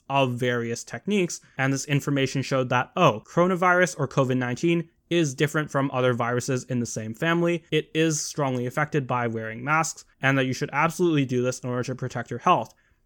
of various techniques, and this information showed that, oh, coronavirus or COVID 19 is different from other viruses in the same family. It is strongly affected by wearing masks and that you should absolutely do this in order to protect your health.